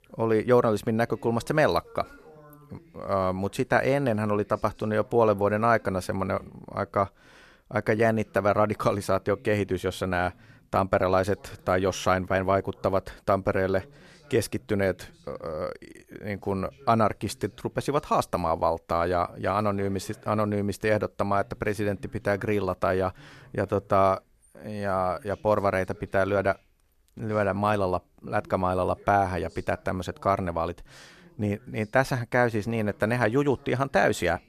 oli journalismin näkökulmasta se mellakka, Uh, mutta sitä ennen hän oli tapahtunut jo puolen vuoden aikana semmoinen aika, aika jännittävä radikalisaatiokehitys, jossa nämä tamperelaiset tai jossain vain vaikuttavat Tampereelle keskittyneet uh, niin kun anarkistit rupesivat haastamaan valtaa ja, ja anonyymisti, anonyymisti, ehdottamaan, että presidentti pitää grillata ja, ja, tota, ja, ja porvareita pitää lyödä lyödä mailalla, lätkämailalla päähän ja pitää tämmöiset karnevaalit. Niin, niin Tässähän käy siis niin, että nehän jujutti ihan täysiä